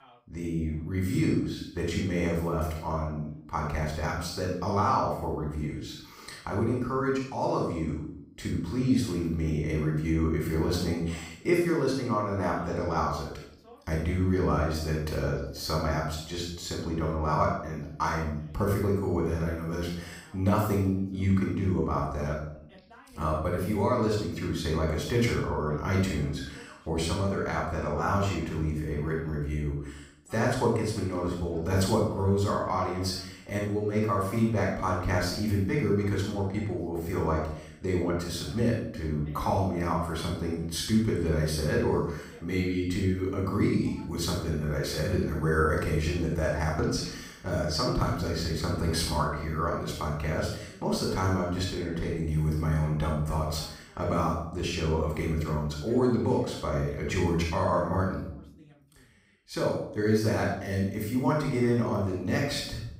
the reviews that you may have left on podcast apps that allow for reviews. I would encourage all of you to please leave me a review if you're listening. If you're listening on an app that allows it, I do realize that uh, some apps just simply don't allow it. And I'm perfectly cool with that. I know there's nothing you can do about that. Uh, but if you are listening through, say, like a Stitcher or an iTunes or some other app that allows you to leave a written review, that's what gets me noticeable. That's what grows our audience and will make our feedback podcasts even bigger because more people will feel like they want to submit, to call me out for something stupid that I said, or maybe to agree with something that I said in the rare occasion that that happens. Uh, sometimes I say something smart here on this podcast. Most of the time, I'm just entertaining you with my own dumb thoughts about the show of Game of Thrones or the books by George R.R. R. Martin. So there is that. And if you want to get in on the next